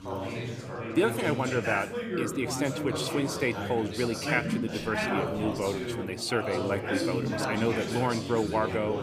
The other thing I wonder about. Is the extent to which swing state polls really capture the diversity of new voters when they survey likely voters? I know that Lauren Groh-Wargo,